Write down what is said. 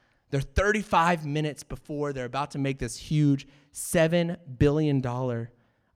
They're 35 minutes before they're about to make this huge $7 billion